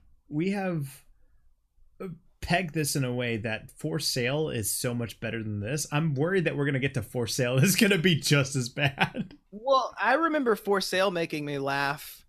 we have. Uh, Peg this in a way that for sale is so much better than this. I'm worried that we're gonna get to for sale is gonna be just as bad. Well, I remember for sale making me laugh